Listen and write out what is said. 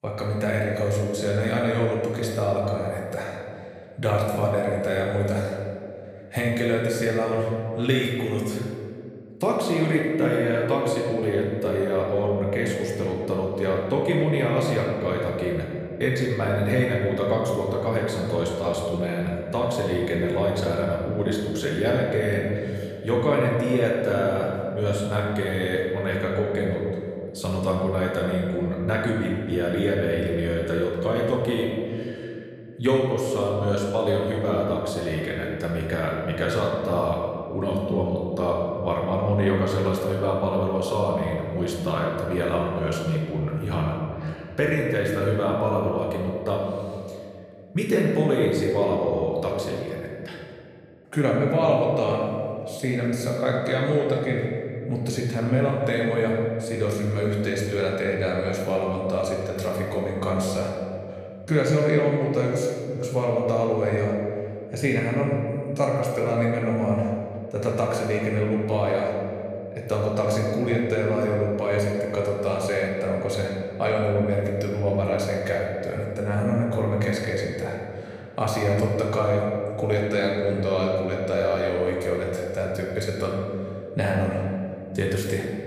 vaikka mitä erikoisuuksia, niin aina joulupukista alkaen, että Darth Vaderita ja muita henkilöitä siellä on liikkunut. Taksiyrittäjiä ja taksikuljettajia on keskusteluttanut ja toki monia asiakkaitakin Ensimmäinen heinäkuuta 2018 astuneen taksiliikenne lainsäädännön uudistuksen jälkeen jokainen tietää, myös näkee, on ehkä kokenut sanotaanko näitä niin kuin näkyvimpiä lieveilmiöitä, jotka ei toki joukossaan myös paljon hyvää taksiliikennettä, mikä, mikä saattaa unohtua, mutta varmaan moni, joka sellaista hyvää palvelua saa, niin muistaa, että vielä on myös niin kuin ihan perinteistä hyvää palveluakin, mutta miten poliisi valvoo taksiliikennettä? Kyllä me valvotaan siinä, missä on kaikkea muutakin, mutta sittenhän meillä on teemoja. Sidosryhmäyhteistyöllä tehdään myös valvontaa sitten Traficomin kanssa. Kyllä se on ilman muuta yksi, yksi valvonta-alue ja, siinä siinähän on, tarkastellaan nimenomaan tätä taksiliikennelupaa ja että onko taksin kuljettajalla ajolupa ja sitten katsotaan se, että onko se ajoneuvo merkitty luvanvaraiseen käyttöön. Että näähän on ne kolme keskeisintä asiaa. Totta kai kuljettajan kuntoa ja kuljettaja ajo-oikeudet, tämän tyyppiset on, nehän on tietysti